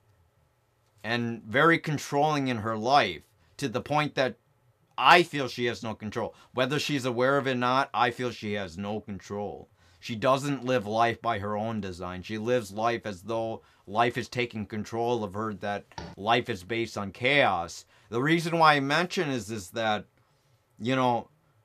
and very controlling in her life to the point that i feel she has no control whether she's aware of it or not i feel she has no control. She doesn't live life by her own design. She lives life as though life is taking control of her that life is based on chaos. The reason why I mention is is that you know